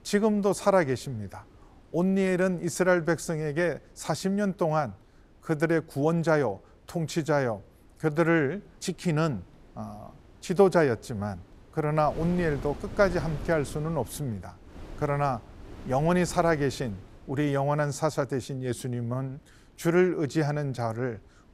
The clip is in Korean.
지금도 살아계십니다. 온리엘은 이스라엘 백성에게 40년 동안 그들의 구원자요, 통치자요, 그들을 지키는 어, 지도자였지만, 그러나 온리엘도 끝까지 함께 할 수는 없습니다. 그러나 영원히 살아계신 우리 영원한 사사 대신 예수님은 주를 의지하는 자를